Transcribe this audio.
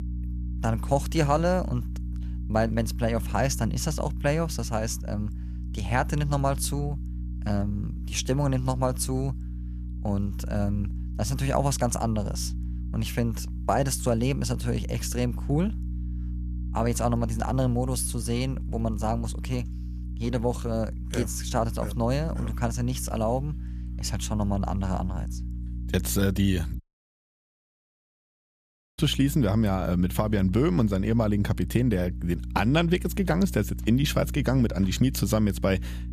dann kocht die Halle und wenn es Playoff heißt, dann ist das auch Playoffs. Das heißt... Ähm, die Härte nimmt nochmal zu, ähm, die Stimmung nimmt nochmal zu und ähm, das ist natürlich auch was ganz anderes. Und ich finde, beides zu erleben ist natürlich extrem cool, aber jetzt auch nochmal diesen anderen Modus zu sehen, wo man sagen muss, okay, jede Woche geht es, ja, startet auf ja, neue und ja. du kannst ja nichts erlauben, ist halt schon nochmal ein anderer Anreiz. Jetzt äh, die, abzuschließen. Wir haben ja äh, mit Fabian Böhm und ehemaligen Kapitän, der den anderen Weg jetzt gegangen ist, der ist jetzt in die Schweiz gegangen, mit Andy Schmid zusammen jetzt bei